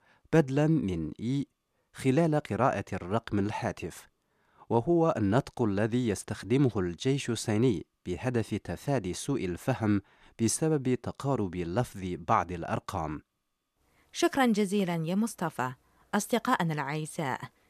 بدلا من إي خلال قراءة الرقم الهاتف. وهو النطق الذي يستخدمه الجيش الصيني بهدف تفادي سوء الفهم بسبب تقارب لفظ بعض الارقام. شكرا جزيلا يا مصطفى، اصدقائنا العيساء